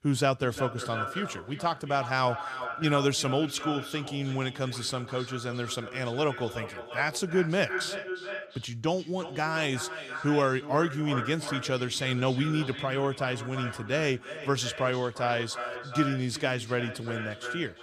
who's out there focused on the future. We talked about how, you know, there's some old school thinking when it comes to some coaches and there's some analytical thinking. That's a good mix. But you don't want guys who are arguing against each other saying, "No, we need to prioritize winning today versus prioritize getting these guys ready to win next year,"